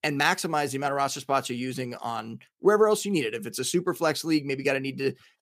and maximize the amount of roster spots you're using on wherever else you need it. If it's a super flex league, maybe got to need to